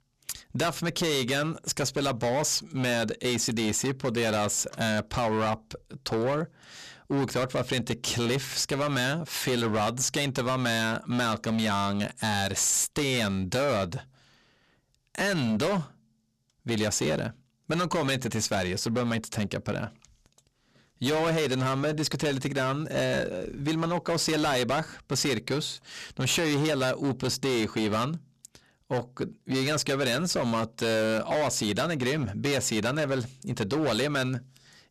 Duff McKagan ska spela bas med ACDC på deras uh, power-up tour oklart varför inte Cliff ska vara med, Phil Rudd ska inte vara med, Malcolm Young är stendöd. Ändå vill jag se det. Men de kommer inte till Sverige, så då behöver man inte tänka på det. Jag och Heidenhammer diskuterade lite grann, vill man åka och se Laibach på cirkus, de kör ju hela Opus d skivan och vi är ganska överens om att A-sidan är grym, B-sidan är väl inte dålig, men